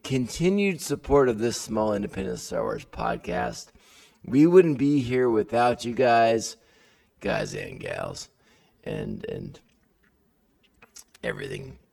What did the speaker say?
continued support of this small independent Star Wars podcast. We wouldn't be here without you guys, guys and gals. And, and, Everything